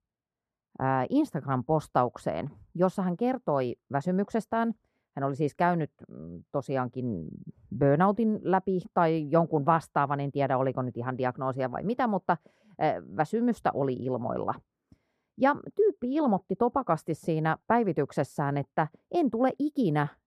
Instagram-postaukseen, jossa hän kertoi väsymyksestään. Hän oli siis käynyt tosiaankin burnoutin läpi tai jonkun vastaavan, en tiedä oliko nyt ihan diagnoosia vai mitä, mutta väsymystä oli ilmoilla. Ja tyyppi ilmoitti topakasti siinä päivityksessään, että en tule ikinä